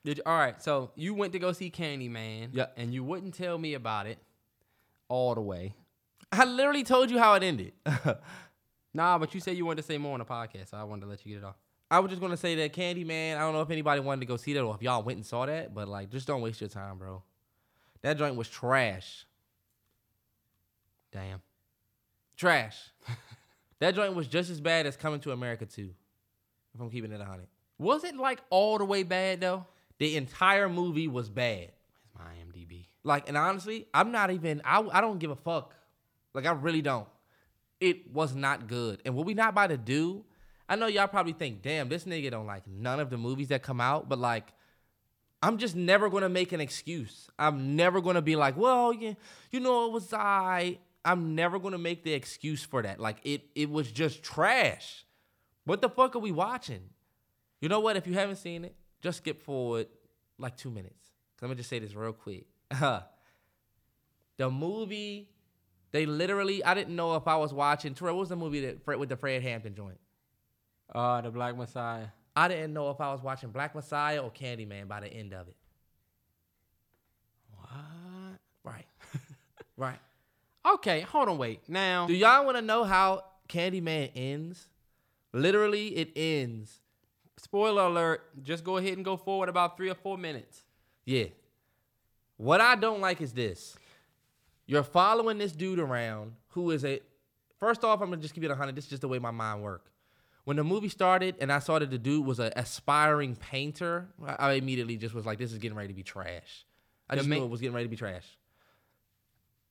Did you, all right. So you went to go see Candy Man, yeah, and you wouldn't tell me about it all the way. I literally told you how it ended. nah, but you said you wanted to say more on the podcast, so I wanted to let you get it off. I was just gonna say that Candy Man. I don't know if anybody wanted to go see that or if y'all went and saw that, but like, just don't waste your time, bro. That joint was trash. Damn. Trash. that joint was just as bad as coming to America too. If I'm keeping it on it. was it like all the way bad though. The entire movie was bad. It's my IMDb. Like, and honestly, I'm not even I, I don't give a fuck. Like, I really don't. It was not good. And what we not about to do, I know y'all probably think, damn, this nigga don't like none of the movies that come out, but like, I'm just never gonna make an excuse. I'm never gonna be like, well, yeah, you know, it was I. I'm never gonna make the excuse for that. Like it, it was just trash. What the fuck are we watching? You know what? If you haven't seen it, just skip forward like two minutes. Let me just say this real quick. The movie, they literally—I didn't know if I was watching. What was the movie that with the Fred Hampton joint? Uh, the Black Messiah. I didn't know if I was watching Black Messiah or Candyman by the end of it. What? Right. right. Okay, hold on, wait. Now. Do y'all wanna know how Candyman ends? Literally, it ends. Spoiler alert, just go ahead and go forward about three or four minutes. Yeah. What I don't like is this. You're following this dude around who is a first off, I'm gonna just give you a hundred. This is just the way my mind works. When the movie started and I saw that the dude was an aspiring painter, I immediately just was like, This is getting ready to be trash. I just knew it was getting ready to be trash.